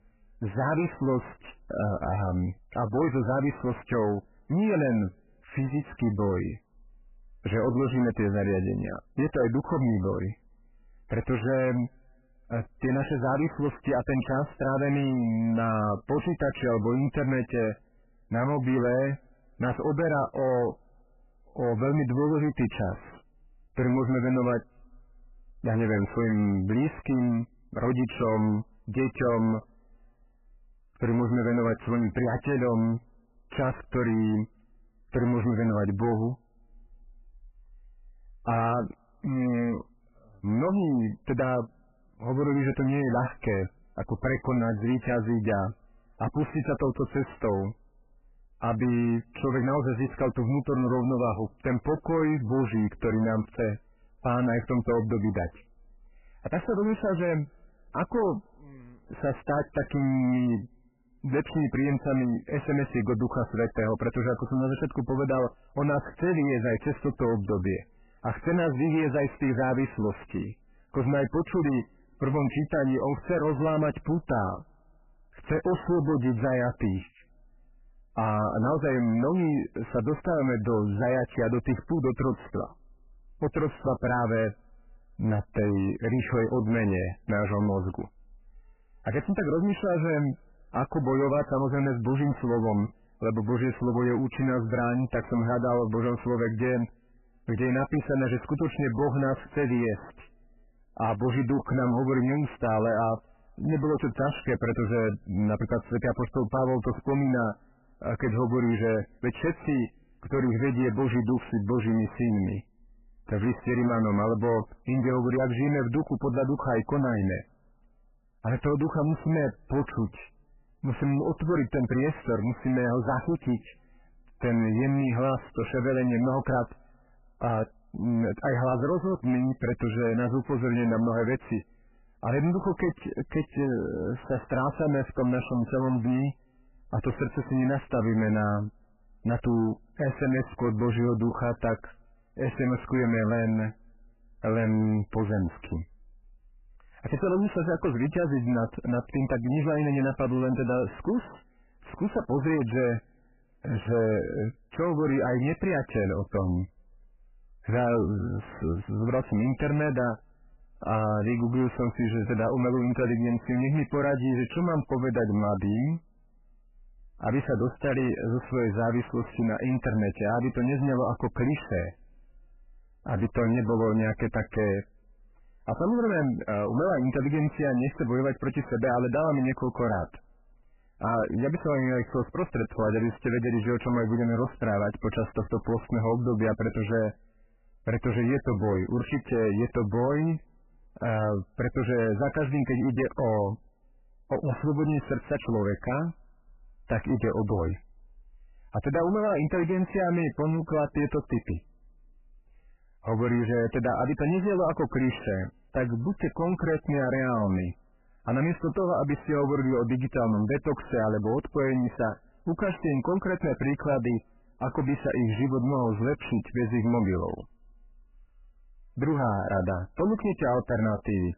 závislosť a, a, a boj so závislosťou nie je len fyzický boj, že odložíme tie zariadenia. Je to aj duchovný boj, pretože tie naše závislosti a ten čas strávený na počítači alebo internete, na mobile, nás oberá o, o veľmi dôležitý čas, ktorý môžeme venovať, ja neviem, svojim blízkym, rodičom, deťom, ktorý môžeme venovať svojim priateľom, čas, ktorý ktorý môžeme venovať Bohu. A mnohí teda hovorili, že to nie je ľahké ako prekonať, zvýťaziť a, a pustiť sa touto cestou, aby človek naozaj získal tú vnútornú rovnováhu, ten pokoj Boží, ktorý nám chce Pán aj v tomto období dať. A tak som rozmýšľal, že ako sa stať takými lepšími príjemcami sms od Ducha Svetého, pretože ako som na začiatku povedal, on nás chce viesť aj cez toto obdobie a chce nás vyviezť z tých závislostí. Ako sme aj počuli v prvom čítaní, on chce rozlámať putá, chce oslobodiť zajatých. A naozaj mnohí sa dostávame do zajatia, do tých púd otrodstva. Otrodstva práve na tej rýchlej odmene nášho mozgu. A keď som tak rozmýšľal, že ako bojovať samozrejme s Božím slovom, lebo Božie slovo je účinná zbraň, tak som hľadal v Božom slove, kde, kde je napísané, že skutočne Boh nás chce viesť. A Boží duch k nám hovorí neustále a nebolo to ťažké, pretože napríklad Sv. Apoštol Pavol to spomína, keď hovorí, že veď všetci, ktorých vedie Boží duch, si Božími synmi. To v liste Rimanom, alebo inde hovorí, ak žijeme v duchu, podľa ducha aj konajme. Ale toho ducha musíme počuť, musíme mu otvoriť ten priestor, musíme ho zachytiť, ten jemný hlas, to ševelenie mnohokrát a aj hlas rozhodný, pretože nás upozorňuje na mnohé veci. Ale jednoducho, keď, keď, sa strácame v tom našom celom dni a to srdce si nenastavíme na, na tú sms od Božího ducha, tak SMS-kujeme len, len pozemským. A keď som rozmýšľal, že ako zvyťaziť nad, nad tým, tak nič ma iné nenapadlo, len teda skús, skús sa pozrieť, že, že čo hovorí aj nepriateľ o tom. Ja z, z, z, zbral som internet a, a vygooglil som si, že teda umelú inteligenciu nech mi poradí, že čo mám povedať mladým, aby sa dostali zo svojej závislosti na internete a aby to neznelo ako kliše. aby to nebolo nejaké také a samozrejme, umelá inteligencia nechce bojovať proti sebe, ale dala mi niekoľko rád. A ja by som vám aj chcel sprostredkovať, aby ste vedeli, že o čom aj budeme rozprávať počas tohto pôstneho obdobia, pretože, pretože, je to boj. Určite je to boj, pretože za každým, keď ide o, o oslobodenie srdca človeka, tak ide o boj. A teda umelá inteligencia mi ponúkla tieto typy. Hovorí, že teda, aby to neznelo ako kliše, tak buďte konkrétni a reálni. A namiesto toho, aby ste hovorili o digitálnom detoxe alebo odpojení sa, ukážte im konkrétne príklady, ako by sa ich život mohol zlepšiť bez ich mobilov. Druhá rada. Ponúknite alternatívy.